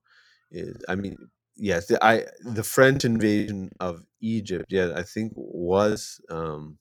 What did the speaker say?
is i mean yes the, i the french invasion of egypt yeah i think was um